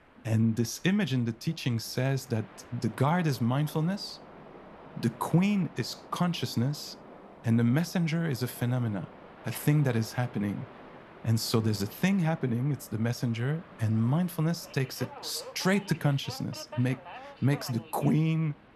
And this image in the teaching says that the guard is mindfulness. The queen is consciousness, and the messenger is a phenomena, a thing that is happening. And so there's a thing happening; it's the messenger, and mindfulness takes it straight to consciousness. Make makes the queen